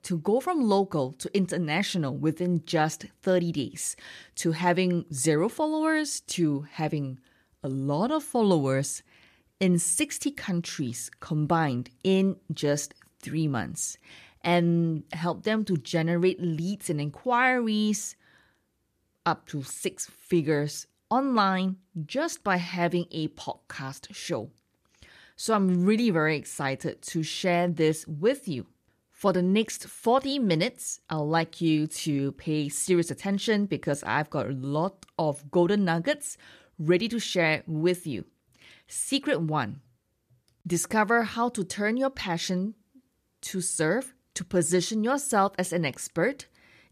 to go from local to international within just 30 days, to having zero followers, to having a lot of followers in 60 countries combined in just three months, and help them to generate leads and inquiries up to six figures online just by having a podcast show. So, I'm really very excited to share this with you. For the next 40 minutes, I'd like you to pay serious attention because I've got a lot of golden nuggets ready to share with you. Secret one Discover how to turn your passion to serve, to position yourself as an expert,